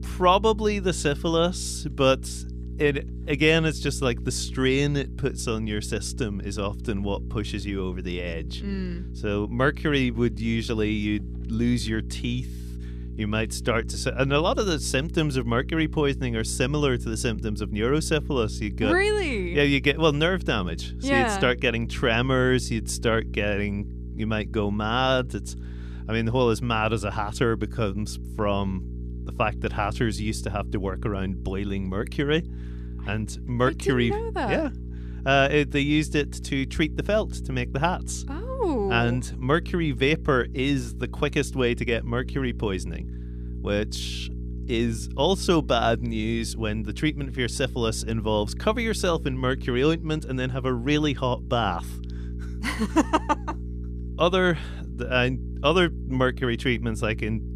probably the syphilis, but it again it's just like the strain it puts on your system is often what pushes you over the edge mm. so mercury would usually you'd lose your teeth you might start to and a lot of the symptoms of mercury poisoning are similar to the symptoms of neurosyphilis. you get really yeah you get well nerve damage so yeah. you'd start getting tremors you'd start getting you might go mad it's i mean the whole as mad as a hatter becomes from the fact that hatters used to have to work around boiling mercury and mercury. Yeah. Uh, it, they used it to treat the felt to make the hats. Oh. And mercury vapor is the quickest way to get mercury poisoning, which is also bad news when the treatment for your syphilis involves cover yourself in mercury ointment and then have a really hot bath. Other. Th- uh, other mercury treatments like in